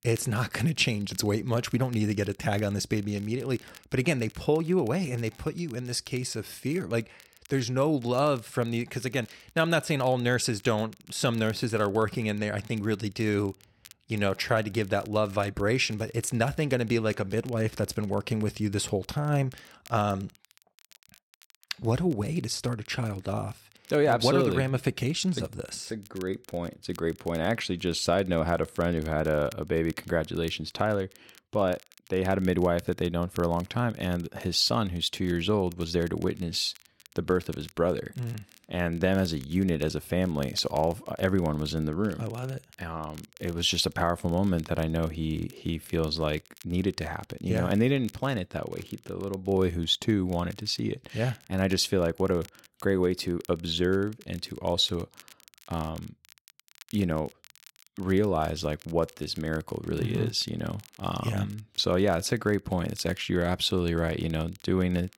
It's not going to change its weight much. We don't need to get a tag on this baby immediately. But again, they pull you away and they put you in this case of fear. Like there's no love from the. Because again, now I'm not saying all nurses don't. Some nurses that are working in there, I think, really do, you know, try to give that love vibration. But it's nothing going to be like a midwife that's been working with you this whole time. Um, what a way to start a child off oh yeah absolutely. what are the ramifications a, of this it's a great point it's a great point i actually just side note had a friend who had a, a baby congratulations tyler but they had a midwife that they'd known for a long time and his son who's two years old was there to witness the birth of his brother mm. and them as a unit as a family so all everyone was in the room i love it um, it was just a powerful moment that i know he he feels like needed to happen you yeah. know? and they didn't plan it that way He, the little boy who's two wanted to see it yeah and i just feel like what a great way to observe and to also um, you know realize like what this miracle really mm-hmm. is you know um, yeah. so yeah it's a great point it's actually you're absolutely right you know doing it